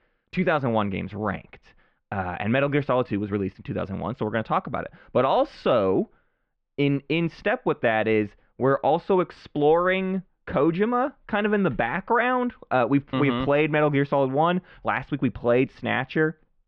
2001 games ranked. Uh, and Metal Gear Solid 2 was released in 2001, so we're going to talk about it. But also, in in step with that, is we're also exploring kojima kind of in the background uh, we have mm-hmm. played metal gear solid 1 last week we played snatcher